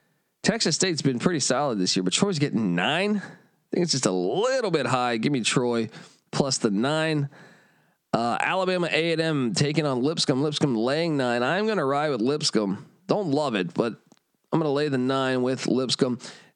texas state's been pretty solid this year but troy's getting nine i think it's just a little bit high give me troy plus the nine uh, alabama a&m taking on lipscomb lipscomb laying nine i'm gonna ride with lipscomb don't love it but i'm gonna lay the nine with lipscomb